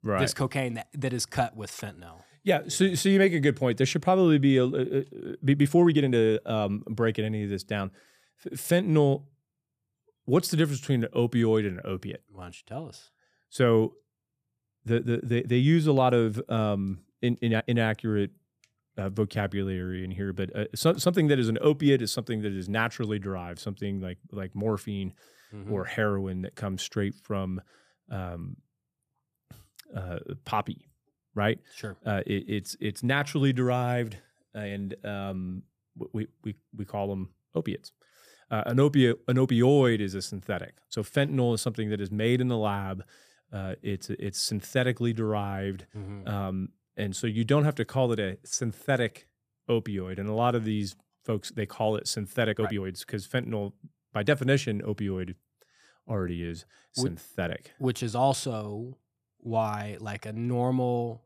Right. This cocaine that, that is cut with fentanyl. Yeah so, yeah, so you make a good point. There should probably be a, a, a, a b- before we get into um, breaking any of this down. F- fentanyl. What's the difference between an opioid and an opiate? Why don't you tell us? So, the the, the they, they use a lot of um, in, in a, inaccurate uh, vocabulary in here, but uh, so, something that is an opiate is something that is naturally derived, something like like morphine mm-hmm. or heroin that comes straight from. Um, uh, poppy, right? Sure. Uh, it, it's it's naturally derived, and um, we, we we call them opiates. Uh, an opio- An opioid is a synthetic. So fentanyl is something that is made in the lab. Uh, it's it's synthetically derived, mm-hmm. um, and so you don't have to call it a synthetic opioid. And a lot of these folks they call it synthetic opioids because right. fentanyl, by definition, opioid already is synthetic, which is also why, like a normal